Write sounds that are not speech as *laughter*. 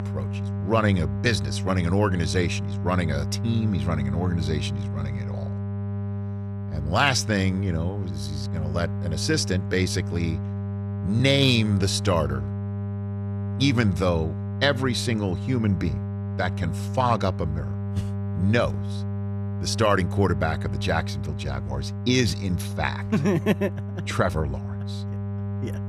He's running a business, running an organization, he's running a team, he's running an organization, he's running it all. And last thing, you know, is he's going to let an assistant basically name the starter. Even though every single human being that can fog up a mirror *laughs* knows the starting quarterback of the Jacksonville Jaguars is in fact *laughs* Trevor Lawrence. Yeah. yeah.